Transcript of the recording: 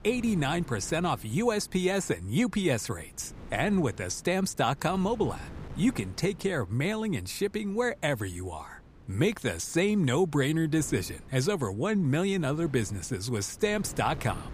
89% off USPS and UPS rates. And with the Stamps.com mobile app, you can take care of mailing and shipping wherever you are. Make the same no brainer decision as over 1 million other businesses with Stamps.com.